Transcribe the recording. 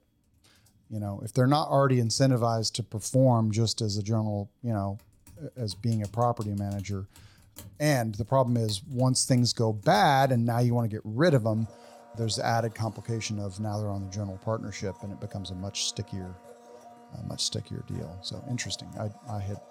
you know if they're not already incentivized to perform just as a general you know as being a property manager. And the problem is, once things go bad, and now you want to get rid of them, there's the added complication of now they're on the general partnership, and it becomes a much stickier, uh, much stickier deal. So interesting. I, I hit.